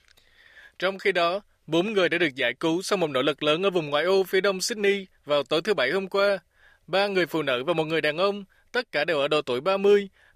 Trong khi đó, bốn người đã được giải cứu sau một nỗ lực lớn ở vùng ngoại ô phía đông Sydney vào tối thứ Bảy hôm qua. Ba người phụ nữ và một người đàn ông, tất cả đều ở độ tuổi 30,